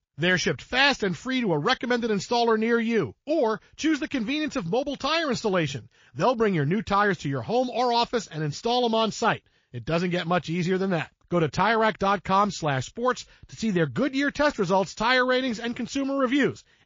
They're shipped fast and free to a recommended installer near you. Or choose the convenience of mobile tire installation. They'll bring your new tires to your home or office and install them on site. It doesn't get much easier than that. Go to tirerack.com/sports to see their good year test results, tire ratings, and consumer reviews.